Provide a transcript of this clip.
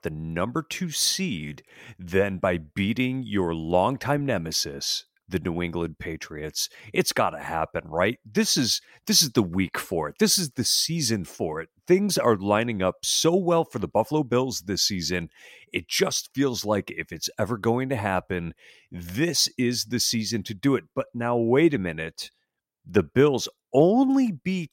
the number two seed than by beating your longtime nemesis, the New England Patriots? It's gotta happen, right? This is this is the week for it. This is the season for it. Things are lining up so well for the Buffalo Bills this season. It just feels like if it's ever going to happen, this is the season to do it. But now, wait a minute, the Bills are. Only beat